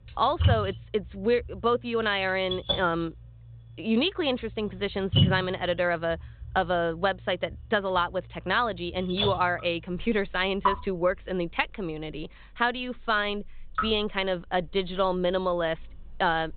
also it's it's weird. both you and I are in um, uniquely interesting positions because I'm an editor of a of a website that does a lot with technology and you are a computer scientist who works in the tech community. How do you find being kind of a digital minimalist